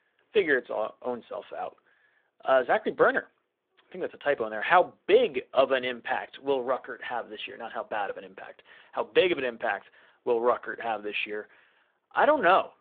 figure its own self out. Uh, Zachary Burner, I think that's a typo in there. How big of an impact will Ruckert have this year? Not how bad of an impact. How big of an impact will Ruckert have this year? I don't know.